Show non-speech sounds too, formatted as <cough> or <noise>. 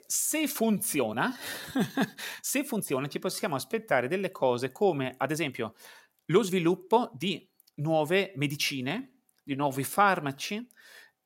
se funziona, <ride> se funziona, ci possiamo aspettare delle cose come, ad esempio, lo sviluppo di nuove medicine, di nuovi farmaci,